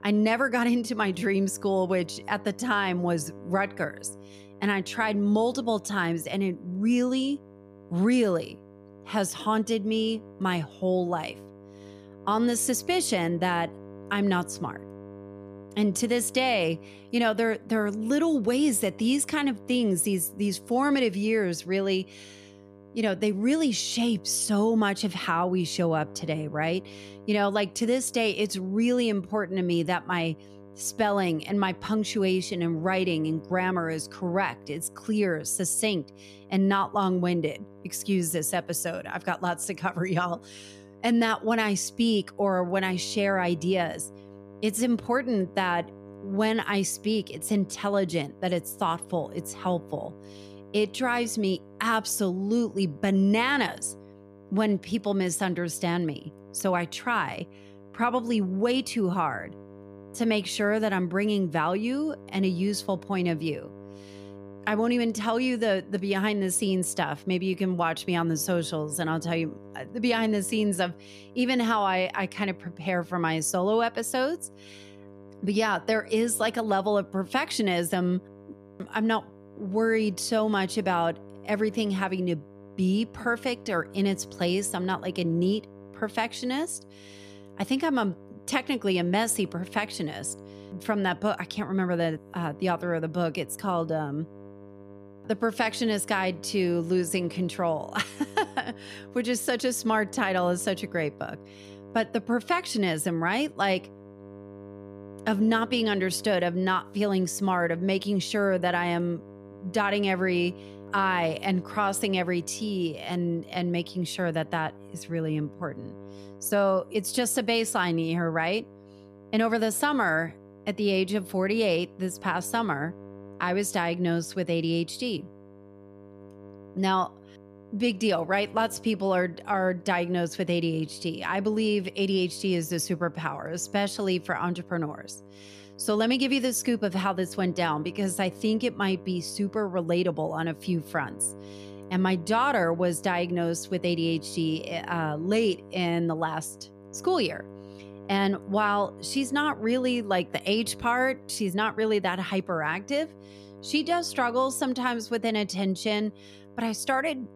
I never got into my dream school, which at the time was Rutgers. And I tried multiple times and it really, really has haunted me my whole life on the suspicion that. I'm not smart. And to this day, you know, there, there are little ways that these kind of things, these, these formative years really, you know, they really shape so much of how we show up today, right? You know, like to this day, it's really important to me that my spelling and my punctuation and writing and grammar is correct. It's clear, succinct, and not long-winded. Excuse this episode. I've got lots to cover, y'all. And that when I speak or when I share ideas, it's important that when I speak, it's intelligent, that it's thoughtful, it's helpful. It drives me absolutely bananas when people misunderstand me. So I try, probably way too hard, to make sure that I'm bringing value and a useful point of view. I won't even tell you the the behind the scenes stuff. Maybe you can watch me on the socials, and I'll tell you the behind the scenes of even how I I kind of prepare for my solo episodes. But yeah, there is like a level of perfectionism. I'm not worried so much about everything having to be perfect or in its place. I'm not like a neat perfectionist. I think I'm a technically a messy perfectionist. From that book, I can't remember the uh, the author of the book. It's called. Um, the Perfectionist Guide to Losing Control, which is such a smart title, is such a great book. But the perfectionism, right? Like of not being understood, of not feeling smart, of making sure that I am dotting every I and crossing every T, and, and making sure that that is really important. So it's just a baseline here, right? And over the summer, at the age of 48, this past summer, I was diagnosed with ADHD. Now, big deal, right? Lots of people are, are diagnosed with ADHD. I believe ADHD is a superpower, especially for entrepreneurs. So, let me give you the scoop of how this went down because I think it might be super relatable on a few fronts. And my daughter was diagnosed with ADHD uh, late in the last school year. And while she's not really like the age part, she's not really that hyperactive. She does struggle sometimes with inattention. But I started